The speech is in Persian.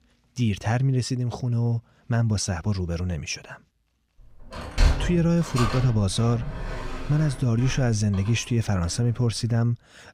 دیرتر می رسیدیم خونه و من با صحبا روبرو نمی شدم. توی راه فرودگاه تا بازار من از داریوش از زندگیش توی فرانسه می پرسیدم